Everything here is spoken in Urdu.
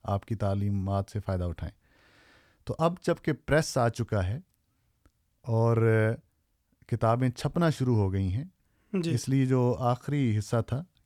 آپ کی تعلیمات سے فائدہ اٹھائیں تو اب جب کہ پریس آ چکا ہے اور کتابیں چھپنا شروع ہو گئی ہیں جی اس لیے جو آخری حصہ تھا